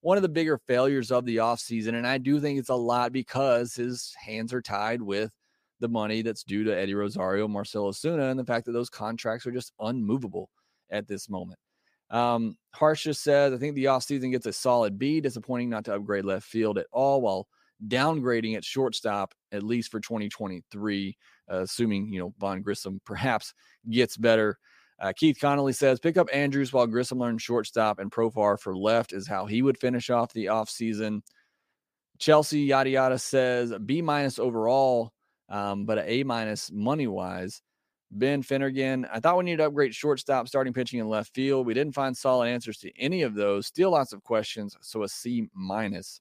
one of the bigger failures of the offseason. And I do think it's a lot because his hands are tied with the money that's due to Eddie Rosario, Marcelo Suna, and the fact that those contracts are just unmovable at this moment. Um, harsh says, says i think the offseason gets a solid b disappointing not to upgrade left field at all while downgrading at shortstop at least for 2023 uh, assuming you know von grissom perhaps gets better uh, keith connolly says pick up andrews while grissom learns shortstop and pro for left is how he would finish off the offseason chelsea yada yada says b minus overall um, but an a minus money wise Ben Finnegan, I thought we needed to upgrade shortstop starting pitching in left field. We didn't find solid answers to any of those. Still lots of questions, so a C minus.